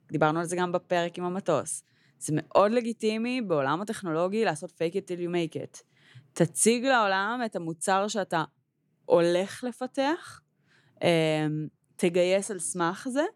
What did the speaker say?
דיברנו על זה גם בפרק עם המטוס. זה מאוד לגיטימי בעולם הטכנולוגי לעשות fake it till you make it. תציג לעולם את המוצר שאתה הולך לפתח, תגייס על סמך זה,